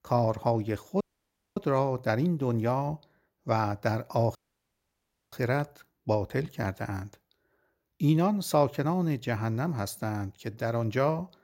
کارهای خود را در این دنیا و در آخرت باطل کرده اند. اینان ساکنان جهنم هستند که در آنجا